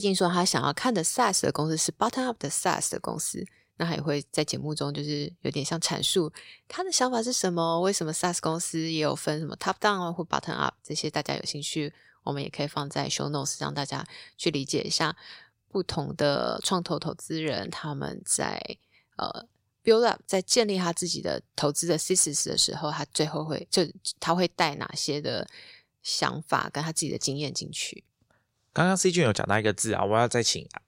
近说他想要看的 SaaS 的公司是 bottom up 的 SaaS 的公司。那他也会在节目中就是有点像阐述他的想法是什么，为什么 SaaS 公司也有分什么 top down 或 bottom up 这些，大家有兴趣。我们也可以放在 show notes，上让大家去理解一下不同的创投投资人他们在呃 build up 在建立他自己的投资的 systems 的时候，他最后会就他会带哪些的想法跟他自己的经验进去。刚刚 C 君有讲到一个字啊，我要再请